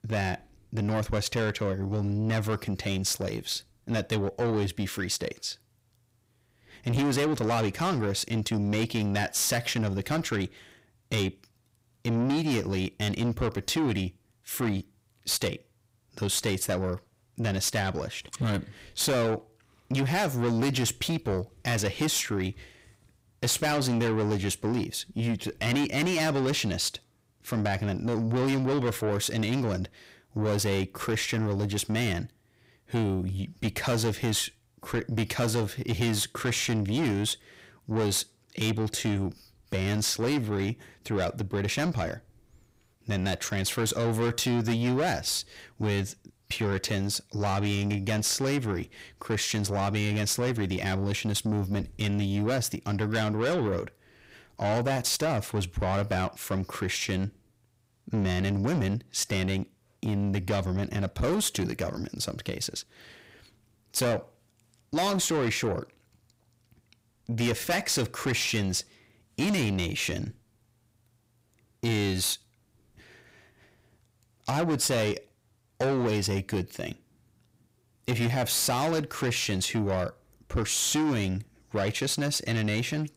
that the northwest territory will never contain slaves and that they will always be free states and he was able to lobby congress into making that section of the country a immediately and in perpetuity free state those states that were then established right so you have religious people as a history espousing their religious beliefs you any any abolitionist from back in the william wilberforce in england was a christian religious man who because of his because of his christian views was able to ban slavery throughout the british empire then that transfers over to the us with Puritans lobbying against slavery, Christians lobbying against slavery, the abolitionist movement in the U.S., the Underground Railroad, all that stuff was brought about from Christian men and women standing in the government and opposed to the government in some cases. So, long story short, the effects of Christians in a nation is, I would say, always a good thing if you have solid christians who are pursuing righteousness in a nation